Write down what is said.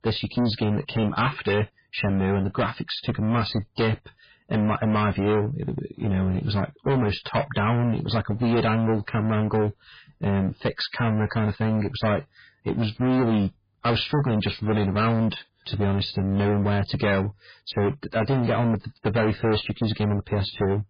this Yakuza game that came after Shenmue and the graphics took a massive dip in my, in my view. You know, and it was like almost top down. It was like a weird angle, camera angle, um, fixed camera kind of thing. It was like, it was really I was struggling just running around to be honest and knowing where to go. So it, I didn't get on with the very first Yakuza game on the PS2.